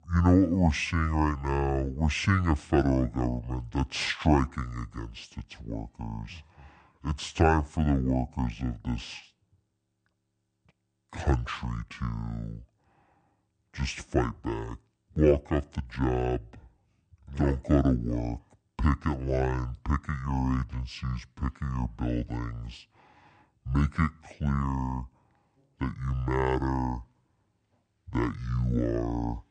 you know what we're seeing right now we're seeing a federal government that's striking against its workers mm-hmm. it's time for the workers of this country to just fight back walk off the job don't yeah. go to work picket line picket your agencies picket your buildings make it clear that you matter that you are